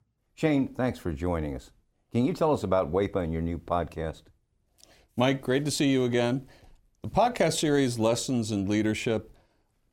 Shane, thanks for joining us. Can you tell us about WEPA and your new podcast? Mike, great to see you again. The podcast series, Lessons in Leadership.